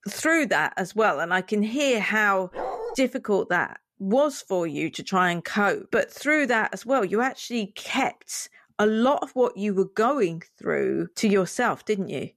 through that as well. And I can hear how difficult that was for you to try and cope, but through that as well, you actually kept a lot of what you were going through to yourself, didn't you?